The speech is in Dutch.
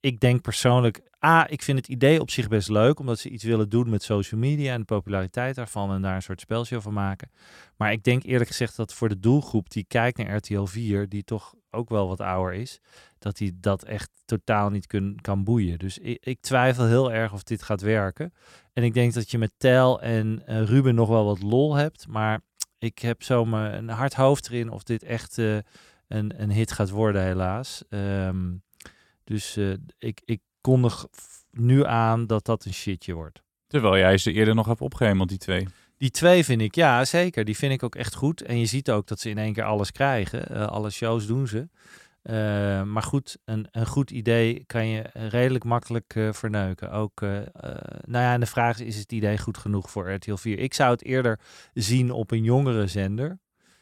Ik denk persoonlijk, a, ah, ik vind het idee op zich best leuk, omdat ze iets willen doen met social media en de populariteit daarvan en daar een soort spelsje over maken. Maar ik denk eerlijk gezegd dat voor de doelgroep die kijkt naar RTL 4, die toch ook wel wat ouder is, dat die dat echt totaal niet kun, kan boeien. Dus ik, ik twijfel heel erg of dit gaat werken. En ik denk dat je met Tel en uh, Ruben nog wel wat lol hebt, maar ik heb zo mijn hard hoofd erin of dit echt uh, een, een hit gaat worden, helaas. Um, dus uh, ik, ik kondig nu aan dat dat een shitje wordt. Terwijl jij ze eerder nog hebt opgehemeld, die twee. Die twee vind ik, ja zeker, die vind ik ook echt goed. En je ziet ook dat ze in één keer alles krijgen. Uh, alle shows doen ze. Uh, maar goed, een, een goed idee kan je redelijk makkelijk uh, verneuken. Ook, uh, uh, nou ja, en de vraag is, is het idee goed genoeg voor RTL 4? Ik zou het eerder zien op een jongere zender.